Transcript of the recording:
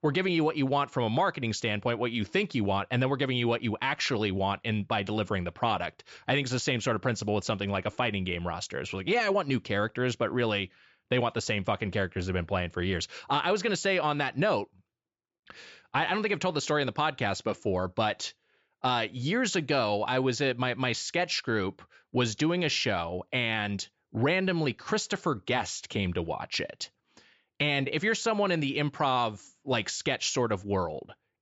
we're giving you what you want from a marketing standpoint, what you think you want, and then we're giving you what you actually want in by delivering the product. I think it's the same sort of principle with something like a fighting game roster. It's like, yeah, I want new characters, but really they want the same fucking characters they've been playing for years. Uh, I was going to say on that note, I, I don't think I've told the story in the podcast before, but. Uh, years ago, I was at my my sketch group was doing a show, and randomly Christopher Guest came to watch it. And if you're someone in the improv like sketch sort of world,